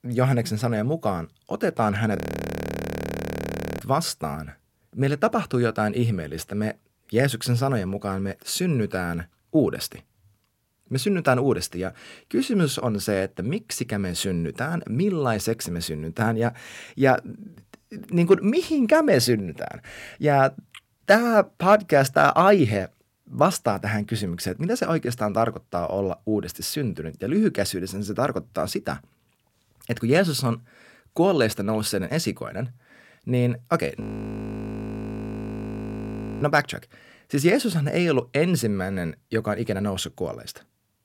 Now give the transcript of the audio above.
Johanneksen sanojen mukaan otetaan hänet vastaan, Meille tapahtuu jotain ihmeellistä. Me Jeesuksen sanojen mukaan me synnytään uudesti. Me synnytään uudesti ja kysymys on se, että miksi me synnytään, millaiseksi me synnytään ja, ja niin kuin, mihinkä me synnytään. Ja tämä podcast, tämä aihe vastaa tähän kysymykseen, että mitä se oikeastaan tarkoittaa olla uudesti syntynyt. Ja lyhykäisyydessä se tarkoittaa sitä, että kun Jeesus on kuolleista nousseiden esikoinen, niin okei, okay, no backtrack. Siis Jeesushan ei ollut ensimmäinen, joka on ikinä noussut kuolleista.